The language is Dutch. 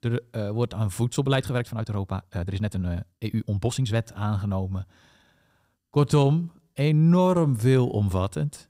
Er uh, wordt aan voedselbeleid gewerkt vanuit Europa. Uh, er is net een uh, EU-ontbossingswet aangenomen. Kortom, enorm veelomvattend.